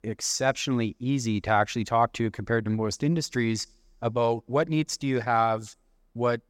exceptionally easy to actually talk to compared to most industries about what needs do you have? What,